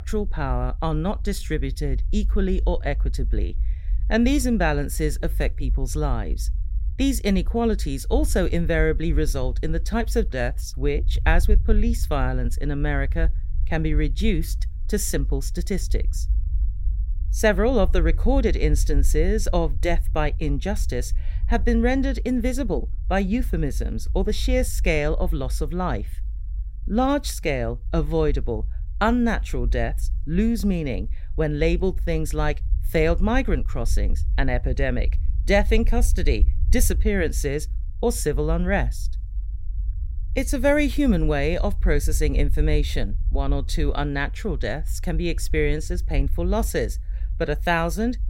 power are not distributed equally or equitably, and these imbalances affect people's lives. These inequalities also invariably result in the types of deaths which, as with police violence in America, can be reduced to simple statistics. Several of the recorded instances of death by injustice have been rendered invisible by euphemisms or the sheer scale of loss of life. Large scale, avoidable, unnatural deaths lose meaning when labeled things like failed migrant crossings, an epidemic, death in custody, disappearances, or civil unrest. It's a very human way of processing information. One or two unnatural deaths can be experienced as painful losses. But a thousand,